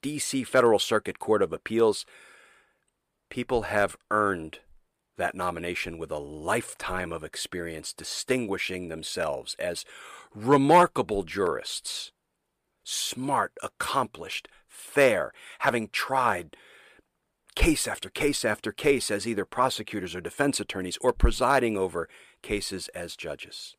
D.C. Federal Circuit Court of Appeals, people have earned that nomination with a lifetime of experience, distinguishing themselves as remarkable jurists smart, accomplished, fair, having tried. Case after case after case, as either prosecutors or defense attorneys, or presiding over cases as judges,